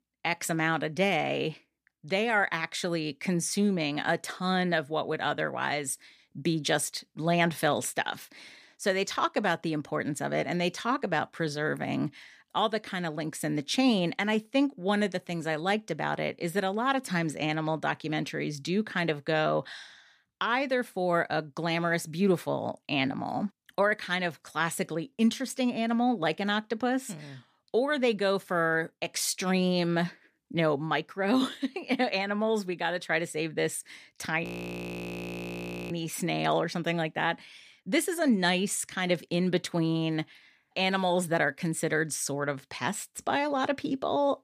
X amount a day, they are actually consuming a ton of what would otherwise be just landfill stuff. So they talk about the importance of it and they talk about preserving all the kind of links in the chain. And I think one of the things I liked about it is that a lot of times animal documentaries do kind of go either for a glamorous, beautiful animal. Or a kind of classically interesting animal like an octopus, mm. or they go for extreme, you know, micro you know, animals. We got to try to save this tiny snail or something like that. This is a nice kind of in between animals that are considered sort of pests by a lot of people.